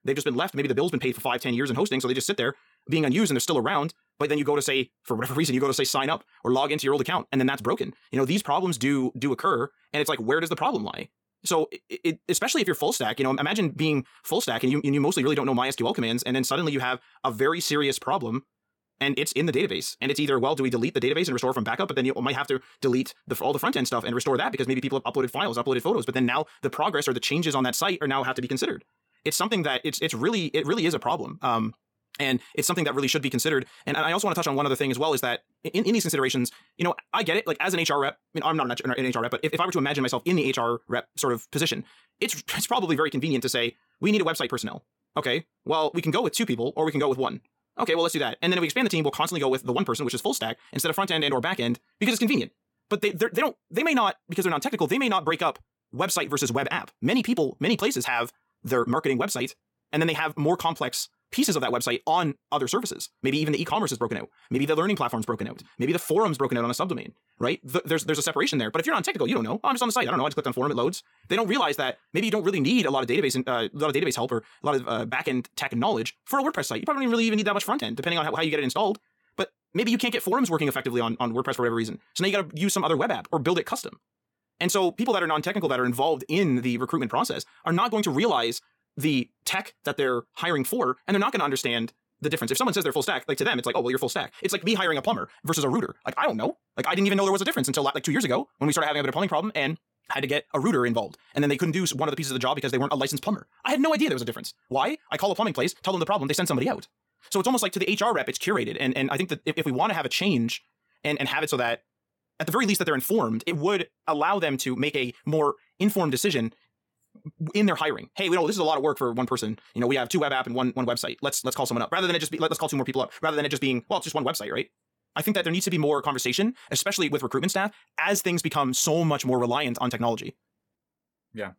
They've just been left. Maybe the bill's been paid for five, ten years in hosting, so they just sit there being unused and they're still around. But then you go to say, for whatever reason, you go to say sign up or log into your old account, and then that's broken. You know, these problems do do occur. And it's like, where does the problem lie? So it, it, especially if you're full stack, you know, imagine being full stack and you, and you mostly really don't know MySQL commands. And then suddenly you have a very serious problem and it's in the database. And it's either, well, do we delete the database and restore from backup? But then you might have to delete. The, all the front end stuff and restore that because maybe people have uploaded files, uploaded photos, but then now the progress or the changes on that site are now have to be considered. It's something that it's, it's really, it really is a problem. Um, and it's something that really should be considered. And I also want to touch on one other thing as well is that in, in these considerations, you know, I get it. Like as an HR rep, i mean i'm not an hr rep but if, if i were to imagine myself in the hr rep sort of position it's, it's probably very convenient to say we need a website personnel okay well we can go with two people or we can go with one okay well let's do that and then if we expand the team we'll constantly go with the one person which is full stack instead of front end and or back end because it's convenient but they they they don't they may not because they're non-technical they may not break up website versus web app many people many places have their marketing website and then they have more complex pieces of that website on other services maybe even the e-commerce is broken out maybe the learning platform's broken out maybe the forums broken out on a subdomain right the, there's there's a separation there but if you're not technical you don't know oh, I'm just on the site I don't know I just clicked on forum it loads they don't realize that Maybe you don't really need a lot of database and uh, a lot of database help or a lot of uh, backend tech knowledge for a WordPress site. You probably don't even really even need that much front end, depending on how, how you get it installed. But maybe you can't get forums working effectively on, on WordPress for whatever reason. So now you got to use some other web app or build it custom. And so people that are non-technical that are involved in the recruitment process are not going to realize the tech that they're hiring for and they're not going to understand the difference. If someone says they're full stack, like to them it's like, "Oh, well you're full stack." It's like me hiring a plumber versus a router. Like, I don't know. Like I didn't even know there was a difference until like 2 years ago when we started having a bit of plumbing problem and had to get a router involved and then they couldn't do one of the pieces of the job because they weren't a licensed plumber. I had no idea there was a difference. Why? I call a plumbing place, tell them the problem, they send somebody out. So it's almost like to the HR rep, it's curated. And and I think that if, if we want to have a change and and have it so that at the very least that they're informed, it would allow them to make a more informed decision in their hiring. Hey, we know this is a lot of work for one person. You know, we have two web app and one one website. Let's let's call someone up. Rather than it just be let, let's call two more people up, rather than it just being, well, it's just one website, right? I think that there needs to be more conversation, especially with recruitment staff, as things become so much more reliant on technology. Yeah.